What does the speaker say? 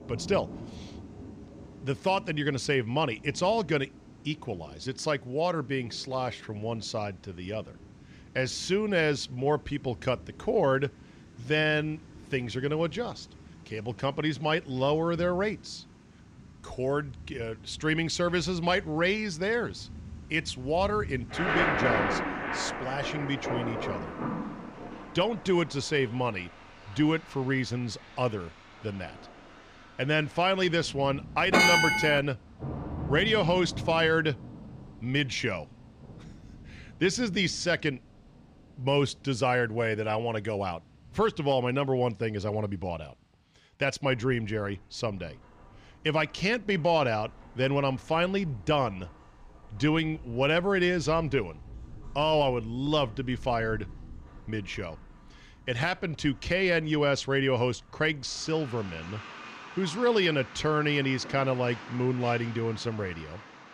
But still, the thought that you're going to save money. It's all going to Equalize. It's like water being sloshed from one side to the other. As soon as more people cut the cord, then things are going to adjust. Cable companies might lower their rates, cord uh, streaming services might raise theirs. It's water in two big jugs splashing between each other. Don't do it to save money, do it for reasons other than that. And then finally, this one item number 10. Radio host fired mid show. this is the second most desired way that I want to go out. First of all, my number one thing is I want to be bought out. That's my dream, Jerry, someday. If I can't be bought out, then when I'm finally done doing whatever it is I'm doing, oh, I would love to be fired mid show. It happened to KNUS radio host Craig Silverman. Who's really an attorney and he's kind of like moonlighting doing some radio.